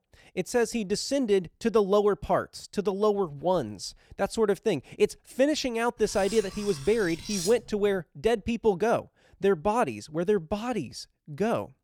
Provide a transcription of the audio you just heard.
It says he descended to the lower parts, to the lower ones. That sort of thing. It's finishing out this idea that he was buried, he went to where dead people go, their bodies, where their bodies go.